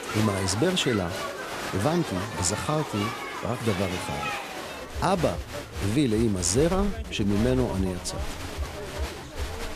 ומההסבר שלה, הבנתי וזכרתי רק דבר אחד, אבא הביא לאימא זרע שממנו אני יצאתי.